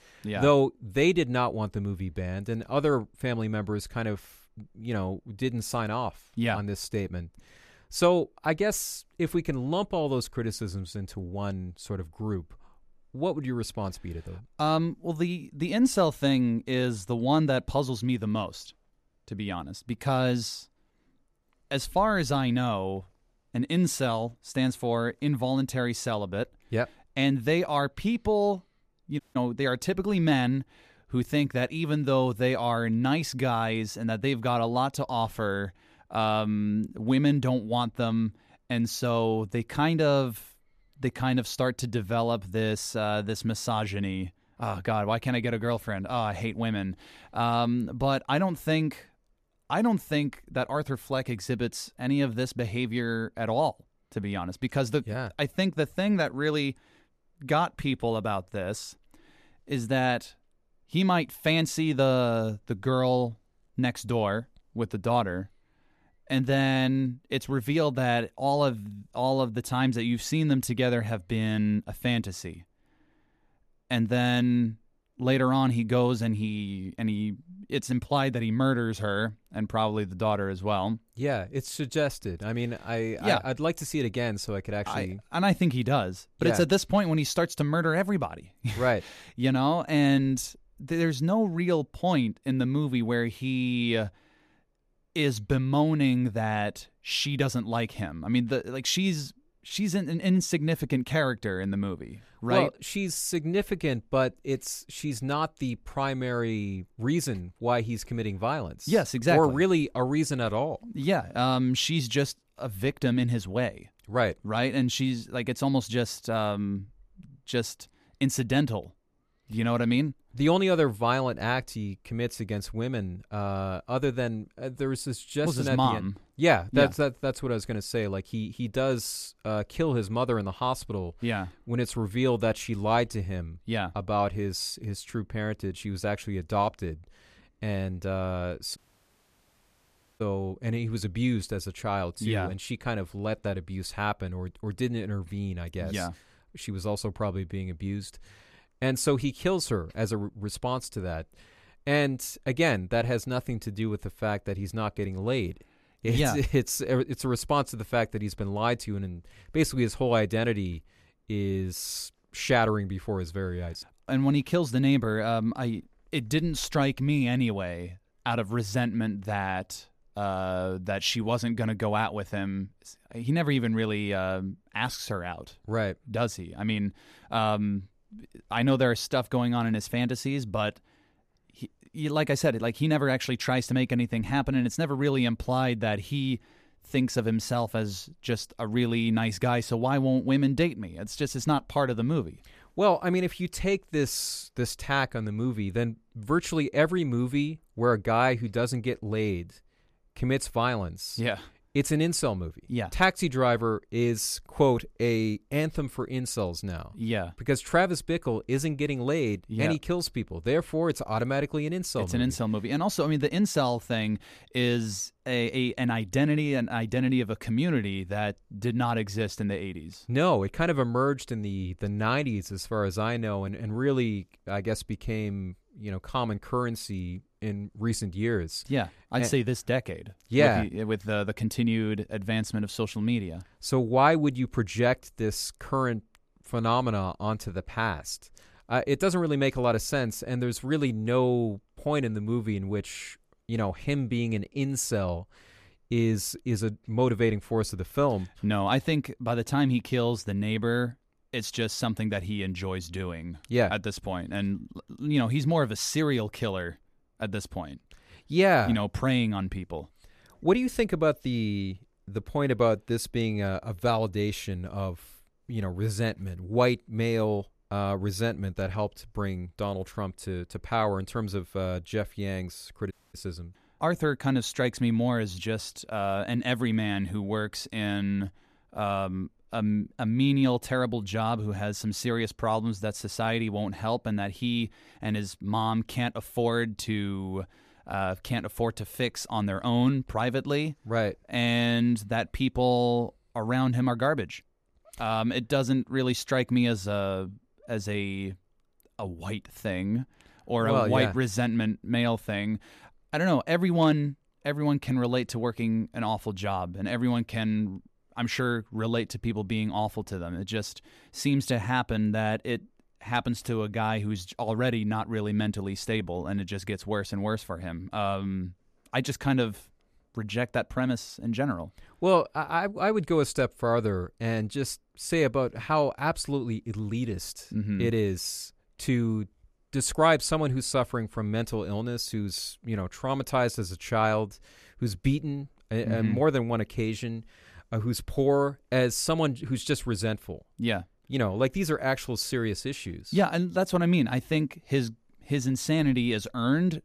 Yeah. Though they did not want the movie banned, and other family members kind of, you know, didn't sign off yeah. on this statement. So I guess if we can lump all those criticisms into one sort of group, what would your response be to them? Um, well, the, the incel thing is the one that puzzles me the most, to be honest, because as far as I know, an incel stands for involuntary celibate. Yeah, and they are people, you know. They are typically men who think that even though they are nice guys and that they've got a lot to offer, um, women don't want them, and so they kind of they kind of start to develop this uh, this misogyny. Oh God, why can't I get a girlfriend? Oh, I hate women. Um, but I don't think. I don't think that Arthur Fleck exhibits any of this behavior at all to be honest because the yeah. I think the thing that really got people about this is that he might fancy the the girl next door with the daughter and then it's revealed that all of all of the times that you've seen them together have been a fantasy and then Later on he goes and he and he it's implied that he murders her, and probably the daughter as well, yeah, it's suggested I mean i yeah, I, I'd like to see it again so I could actually, I, and I think he does, but yeah. it's at this point when he starts to murder everybody, right, you know, and th- there's no real point in the movie where he uh, is bemoaning that she doesn't like him, I mean the like she's She's an insignificant character in the movie, right? Well, she's significant, but it's she's not the primary reason why he's committing violence. Yes, exactly, or really a reason at all. Yeah, um, she's just a victim in his way. Right, right, and she's like it's almost just um, just incidental. You know what I mean? The only other violent act he commits against women, uh, other than uh, there was this just was his ed- mom, yeah, that's yeah. That, that's what I was gonna say. Like he he does uh, kill his mother in the hospital, yeah. when it's revealed that she lied to him, yeah. about his his true parentage. She was actually adopted, and uh, so and he was abused as a child too, yeah. and she kind of let that abuse happen or or didn't intervene, I guess. Yeah. she was also probably being abused, and so he kills her as a re- response to that. And again, that has nothing to do with the fact that he's not getting laid. it's yeah. it's, it's a response to the fact that he's been lied to, and, and basically his whole identity is shattering before his very eyes. And when he kills the neighbor, um, I it didn't strike me anyway out of resentment that uh, that she wasn't going to go out with him. He never even really uh, asks her out, right? Does he? I mean, um, I know there is stuff going on in his fantasies, but. He, he, like I said, like he never actually tries to make anything happen, and it's never really implied that he thinks of himself as just a really nice guy. So why won't women date me? It's just it's not part of the movie. Well, I mean, if you take this this tack on the movie, then virtually every movie where a guy who doesn't get laid commits violence. Yeah. It's an incel movie. Yeah. Taxi Driver is, quote, a anthem for incels now. Yeah. Because Travis Bickle isn't getting laid yeah. and he kills people. Therefore, it's automatically an incel It's movie. an incel movie. And also, I mean, the incel thing is a, a an identity, an identity of a community that did not exist in the 80s. No, it kind of emerged in the, the 90s, as far as I know, and, and really, I guess, became, you know, common currency. In recent years, yeah, I'd and, say this decade. Yeah, with, the, with the, the continued advancement of social media. So why would you project this current phenomena onto the past? Uh, it doesn't really make a lot of sense, and there's really no point in the movie in which you know him being an incel is is a motivating force of the film. No, I think by the time he kills the neighbor, it's just something that he enjoys doing. Yeah, at this point, and you know he's more of a serial killer. At this point, yeah, you know, preying on people. What do you think about the the point about this being a, a validation of you know resentment, white male uh, resentment that helped bring Donald Trump to to power? In terms of uh, Jeff Yang's criticism, Arthur kind of strikes me more as just uh, an everyman who works in. Um, a, a menial terrible job who has some serious problems that society won't help and that he and his mom can't afford to uh, can't afford to fix on their own privately right and that people around him are garbage um, it doesn't really strike me as a as a, a white thing or a well, white yeah. resentment male thing I don't know everyone everyone can relate to working an awful job and everyone can I'm sure relate to people being awful to them. It just seems to happen that it happens to a guy who's already not really mentally stable, and it just gets worse and worse for him. Um, I just kind of reject that premise in general. Well, I, I would go a step farther and just say about how absolutely elitist mm-hmm. it is to describe someone who's suffering from mental illness, who's you know traumatized as a child, who's beaten on mm-hmm. more than one occasion. Uh, who's poor as someone who's just resentful? Yeah, you know, like these are actual serious issues. Yeah, and that's what I mean. I think his his insanity is earned,